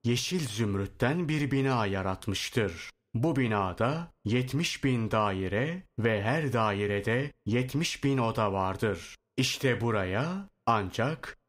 yeşil zümrütten bir bina yaratmıştır. Bu binada yetmiş bin daire ve her dairede yetmiş bin oda vardır. İşte buraya ancak